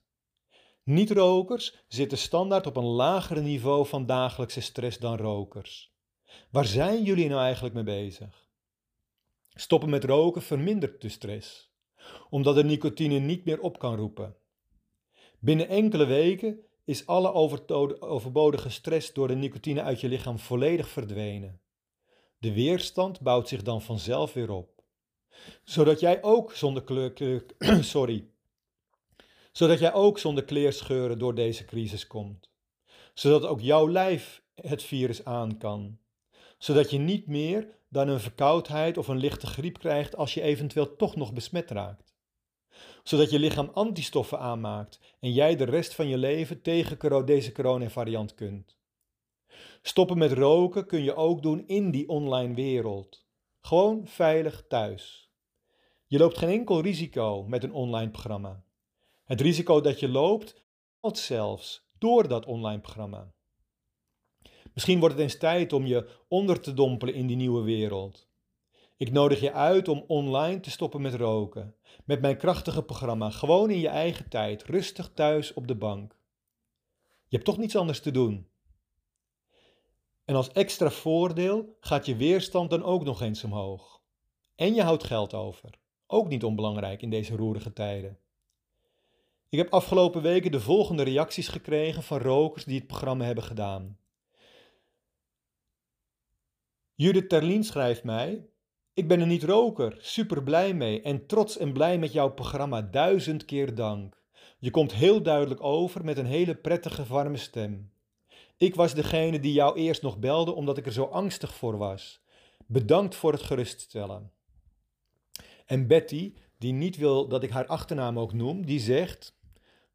Niet-rokers zitten standaard op een lager niveau van dagelijkse stress dan rokers. Waar zijn jullie nou eigenlijk mee bezig? Stoppen met roken vermindert de stress, omdat de nicotine niet meer op kan roepen. Binnen enkele weken. Is alle overtode, overbodige stress door de nicotine uit je lichaam volledig verdwenen? De weerstand bouwt zich dan vanzelf weer op. Zodat jij, kleur, euh, Zodat jij ook zonder kleerscheuren door deze crisis komt. Zodat ook jouw lijf het virus aan kan. Zodat je niet meer dan een verkoudheid of een lichte griep krijgt als je eventueel toch nog besmet raakt zodat je lichaam antistoffen aanmaakt en jij de rest van je leven tegen deze coronavariant kunt. Stoppen met roken kun je ook doen in die online wereld. Gewoon veilig thuis. Je loopt geen enkel risico met een online programma. Het risico dat je loopt daalt zelfs door dat online programma. Misschien wordt het eens tijd om je onder te dompelen in die nieuwe wereld. Ik nodig je uit om online te stoppen met roken. Met mijn krachtige programma. Gewoon in je eigen tijd. Rustig thuis op de bank. Je hebt toch niets anders te doen. En als extra voordeel gaat je weerstand dan ook nog eens omhoog. En je houdt geld over. Ook niet onbelangrijk in deze roerige tijden. Ik heb afgelopen weken de volgende reacties gekregen van rokers die het programma hebben gedaan. Judith Terlien schrijft mij. Ik ben er niet roker, super blij mee en trots en blij met jouw programma. Duizend keer dank. Je komt heel duidelijk over met een hele prettige, warme stem. Ik was degene die jou eerst nog belde omdat ik er zo angstig voor was. Bedankt voor het geruststellen. En Betty, die niet wil dat ik haar achternaam ook noem, die zegt: